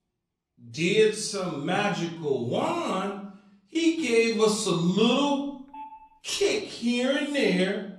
did some magical wand he gave us a little kick here and there